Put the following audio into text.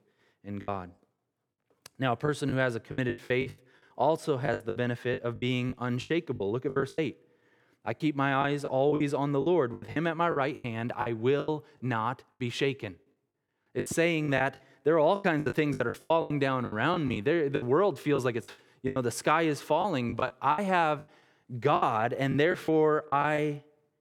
In god now a person who has a committed faith also has the benefit of being unshakable look at verse 8 i keep my eyes always on the lord with him at my right hand i will not be shaken it's saying that there are all kinds of things that are falling down around me They're, the world feels like it's you know the sky is falling but i have god and therefore i